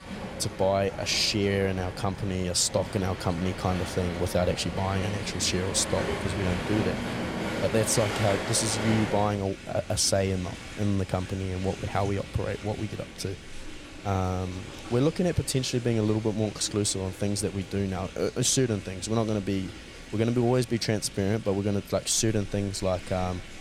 to buy a share in our company, a stock in our company, kind of thing, without actually buying an actual share or stock, because we don't do that. But that's like how this is you buying a, a say in the in the company and what we, how we operate, what we get up to. Um, we're looking at potentially being a little bit more exclusive on things that we do now. Er, er, certain things we're not going to be. We're going to be always be transparent, but we're going to like certain things, like um,